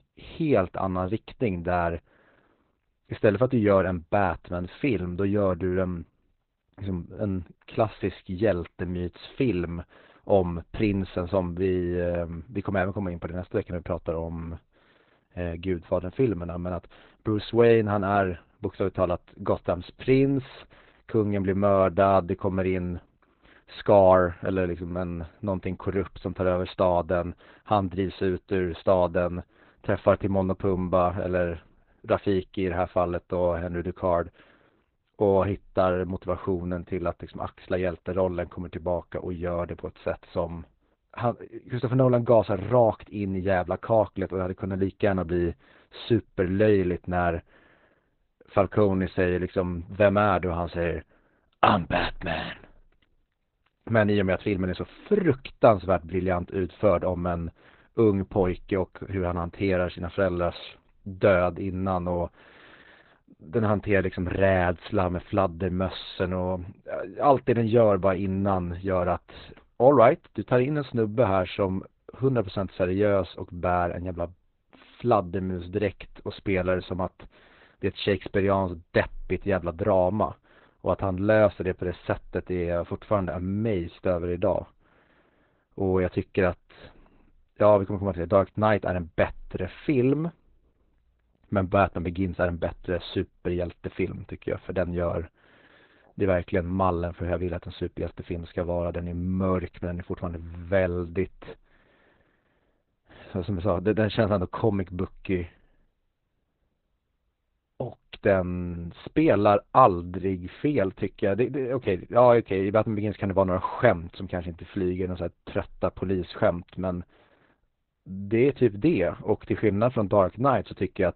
helt annan riktning där istället för att du gör en Batman-film då gör du en, liksom en klassisk hjältemytsfilm om prinsen som vi vi kommer även komma in på det nästa vecka när vi pratar om eh, Gudfadern-filmerna men att Bruce Wayne han är bokstavligt talat Gothams prins kungen blir mördad det kommer in skar eller liksom en, någonting korrupt som tar över staden han drivs ut ur staden träffar till Monopumba eller Rafiki i det här fallet Och Henry Ducard och hittar motivationen till att liksom axla hjälterollen kommer tillbaka och gör det på ett sätt som han, Christopher Nolan gasar rakt in i jävla kaklet och det hade kunnat lika gärna bli superlöjligt när Falconi säger liksom, vem är du? och han säger I'm Batman men i och med att filmen är så fruktansvärt briljant utförd om en ung pojke och hur han hanterar sina föräldrars död innan och den hanterar liksom rädsla med fladdermössen och allt det den gör bara innan gör att, all right, du tar in en snubbe här som 100% seriös och bär en jävla fladdermusdräkt och spelar det som att det är ett Shakespeareanskt deppigt jävla drama och att han löser det på det sättet är jag fortfarande amazed över idag och jag tycker att ja vi kommer att komma till det Dark Knight är en bättre film men Batman Begins är en bättre superhjältefilm tycker jag för den gör det är verkligen mallen för hur jag vill att en superhjältefilm ska vara den är mörk men den är fortfarande väldigt så som jag sa, den känns ändå comic och den spelar aldrig fel tycker jag. Okej, okay. ja, okay. i Batman Begins kan det vara några skämt som kanske inte flyger, någon så här trötta polisskämt. Men det är typ det. Och till skillnad från Dark Knight så tycker jag